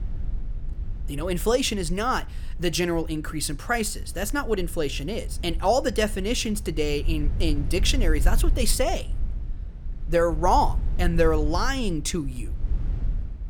you know, inflation is not the general increase in prices. That's not what inflation is. And all the definitions today in, in dictionaries, that's what they say. They're wrong and they're lying to you.